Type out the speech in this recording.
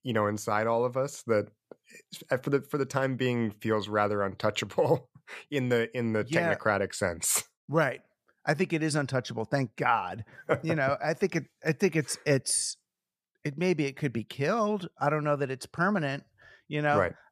you know inside all of us that for the for the time being feels rather untouchable in the in the technocratic yeah. sense. Right. I think it is untouchable, thank god. You know, I think it I think it's it's it maybe it could be killed. I don't know that it's permanent, you know, right.